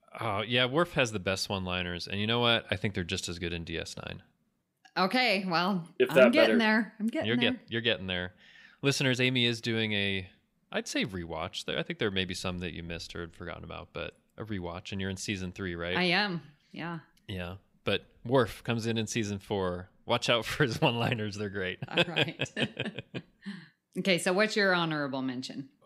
oh Yeah, Worf has the best one-liners. And you know what? I think they're just as good in DS9. Okay, well, if I'm getting better. there. I'm getting you're there. Get, you're getting there. Listeners, Amy is doing a, I'd say rewatch. I think there may be some that you missed or had forgotten about, but a rewatch. And you're in season three, right? I am, yeah. Yeah, but Worf comes in in season four. Watch out for his one-liners. They're great. All right. Okay, so what's your honorable mention?